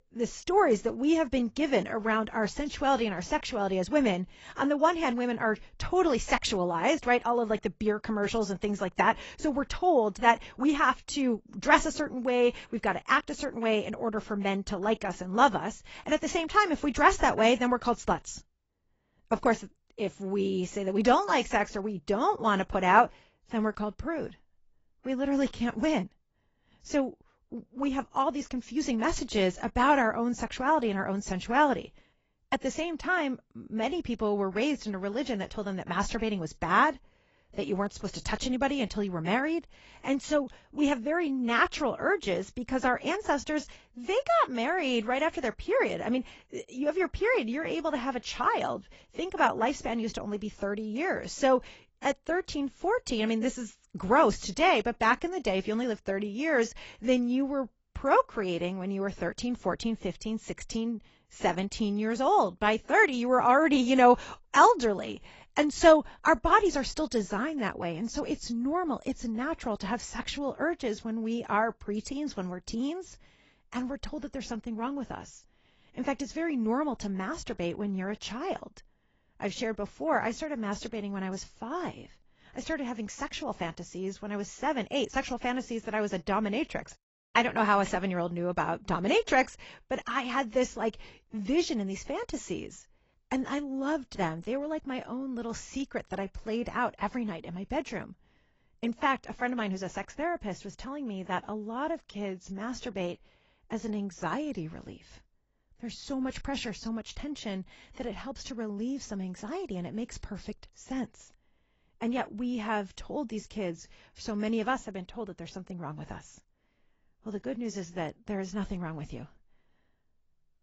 the stories that we have been given around our sensuality and our sexuality as women, on the one hand women are totally sexualized, right? All of like the beer commercials and things like that. So we're told that we have to dress a certain way, we've got to act a certain way in order for men to like us and love us. And at the same time, if we dress that way, then we're called sluts. Of course, if we say that we don't like sex or we don't want to put out, then we're called prude. We literally can't win. So we have all these confusing messages about our own sexuality and our own sensuality. At the same time, many people were raised in a religion that told them that masturbating was bad, that you weren't supposed to touch anybody until you were married. And so we have very natural urges because our ancestors, they got married right after their period. I mean, you have your period, you're able to have a child. Think about lifespan used to only be 30 years. So at 13, 14, I mean, this is. Gross today, but back in the day, if you only lived 30 years, then you were procreating when you were 13, 14, 15, 16, 17 years old. By 30, you were already, you know, elderly. And so our bodies are still designed that way. And so it's normal, it's natural to have sexual urges when we are preteens, when we're teens, and we're told that there's something wrong with us. In fact, it's very normal to masturbate when you're a child. I've shared before, I started masturbating when I was five. I started having sexual fantasies when I was seven, eight, sexual fantasies that I was a dominatrix. I don't know how a seven year old knew about dominatrix, but I had this like vision in these fantasies. And I loved them. They were like my own little secret that I played out every night in my bedroom. In fact, a friend of mine who's a sex therapist was telling me that a lot of kids masturbate as an anxiety relief. There's so much pressure, so much tension that it helps to relieve some anxiety, and it makes perfect sense. And yet, we have told these kids, or so many of us have been told that there's something wrong with us. Well, the good news is that there is nothing wrong with you.